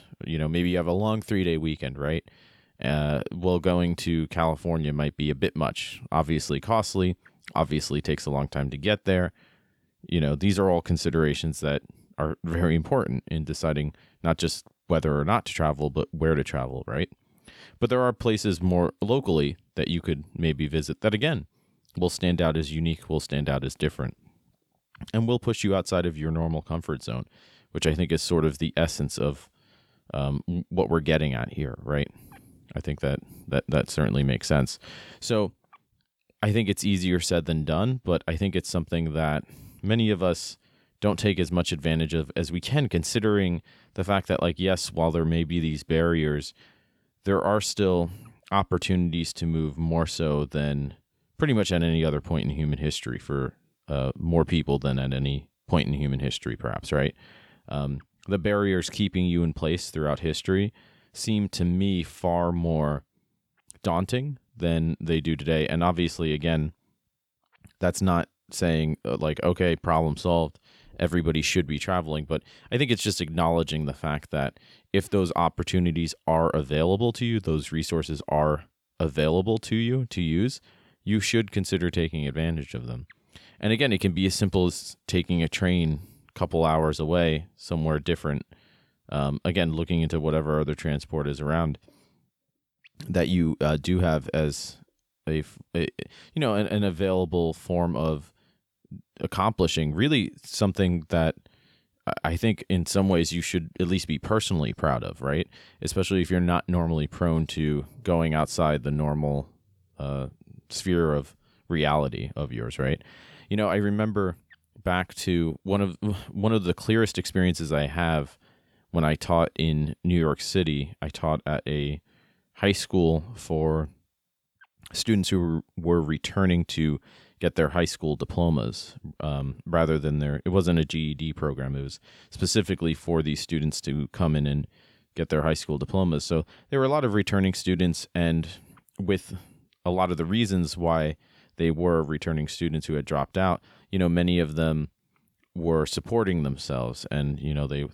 you know maybe you have a long three day weekend right uh, well going to california might be a bit much obviously costly obviously takes a long time to get there you know, these are all considerations that are very important in deciding not just whether or not to travel, but where to travel, right? But there are places more locally that you could maybe visit that, again, will stand out as unique, will stand out as different, and will push you outside of your normal comfort zone, which I think is sort of the essence of um, what we're getting at here, right? I think that, that that certainly makes sense. So I think it's easier said than done, but I think it's something that. Many of us don't take as much advantage of as we can, considering the fact that, like, yes, while there may be these barriers, there are still opportunities to move more so than pretty much at any other point in human history for uh, more people than at any point in human history, perhaps, right? Um, the barriers keeping you in place throughout history seem to me far more daunting than they do today. And obviously, again, that's not saying uh, like okay problem solved everybody should be traveling but i think it's just acknowledging the fact that if those opportunities are available to you those resources are available to you to use you should consider taking advantage of them and again it can be as simple as taking a train a couple hours away somewhere different um, again looking into whatever other transport is around that you uh, do have as a, a you know an, an available form of accomplishing really something that i think in some ways you should at least be personally proud of right especially if you're not normally prone to going outside the normal uh, sphere of reality of yours right you know i remember back to one of one of the clearest experiences i have when i taught in new york city i taught at a high school for students who were returning to Get their high school diplomas um, rather than their it wasn't a ged program it was specifically for these students to come in and get their high school diplomas so there were a lot of returning students and with a lot of the reasons why they were returning students who had dropped out you know many of them were supporting themselves and you know they